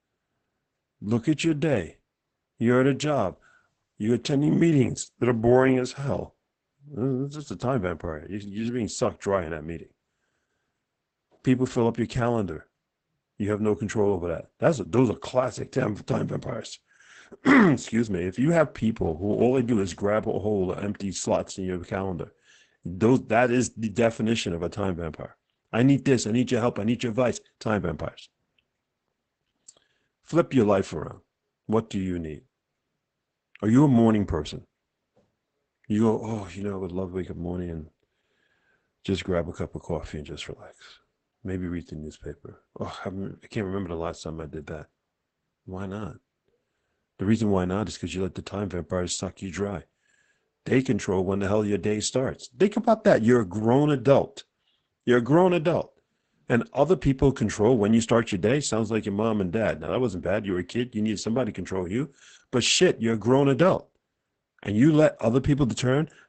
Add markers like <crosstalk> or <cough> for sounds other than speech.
Look at your day. You're at a job. You're attending meetings that are boring as hell. It's just a time vampire. You're just being sucked dry in that meeting. People fill up your calendar. You have no control over that. That's a, Those are classic time vampires. <clears throat> Excuse me. If you have people who all they do is grab a hold of empty slots in your calendar, those that is the definition of a time vampire. I need this. I need your help. I need your advice. Time vampires. Flip your life around. What do you need? Are you a morning person? You go. Oh, you know, I would love to wake up morning and just grab a cup of coffee and just relax. Maybe read the newspaper. Oh, I can't remember the last time I did that. Why not? The reason why not is because you let the time vampires suck you dry. They control when the hell your day starts. Think about that. You're a grown adult. You're a grown adult. And other people control when you start your day. Sounds like your mom and dad. Now, that wasn't bad. You were a kid. You needed somebody to control you. But shit, you're a grown adult. And you let other people determine